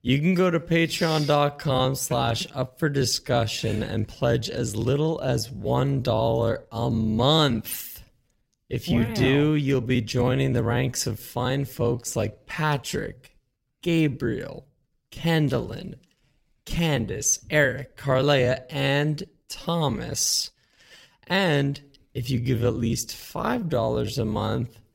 you can go to patreon.com slash up for discussion and pledge as little as $1 a month. If you wow. do, you'll be joining the ranks of fine folks like Patrick, Gabriel, Kendalin, Candace, Eric, Carlea, and Thomas. And if you give at least $5 a month,